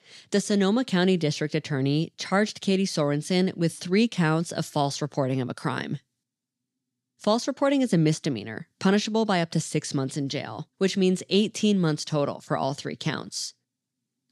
The Sonoma County District Attorney charged Katie Sorensen with three counts of false reporting of a crime. False reporting is a misdemeanor punishable by up to six months in jail, which means 18 months total for all three counts.